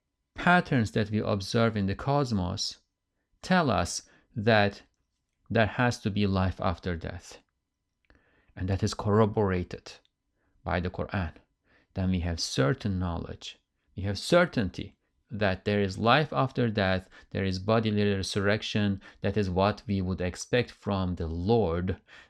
patterns that we observe in the cosmos tell us that there has to be life after death, and that is corroborated by the Quran. Then we have certain knowledge, we have certainty. That there is life after death, there is bodily resurrection, that is what we would expect from the Lord